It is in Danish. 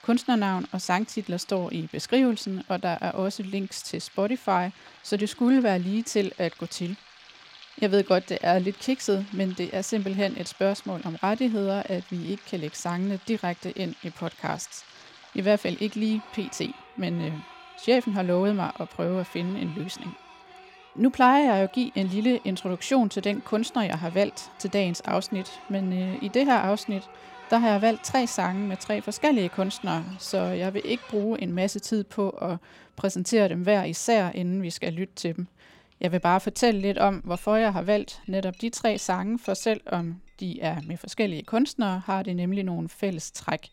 Kunstnernavn og sangtitler står i beskrivelsen, og der er også links til Spotify, så det skulle være lige til at gå til. Jeg ved godt, det er lidt kikset, men det er simpelthen et spørgsmål om rettigheder, at vi ikke kan lægge sangene direkte ind i podcasts. I hvert fald ikke lige pt. Men øh, chefen har lovet mig at prøve at finde en løsning. Nu plejer jeg at give en lille introduktion til den kunstner, jeg har valgt til dagens afsnit. Men i det her afsnit, der har jeg valgt tre sange med tre forskellige kunstnere. Så jeg vil ikke bruge en masse tid på at præsentere dem hver især, inden vi skal lytte til dem. Jeg vil bare fortælle lidt om, hvorfor jeg har valgt netop de tre sange. For selv om de er med forskellige kunstnere, har de nemlig nogle fælles træk.